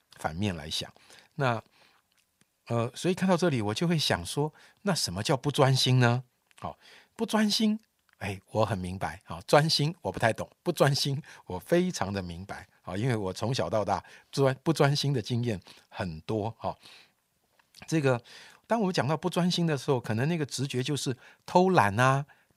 反面来想。那呃，所以看到这里，我就会想说，那什么叫不专心呢？好、哦，不专心。哎，我很明白啊，专心我不太懂，不专心我非常的明白啊，因为我从小到大专不专心的经验很多哈，这个，当我们讲到不专心的时候，可能那个直觉就是偷懒啊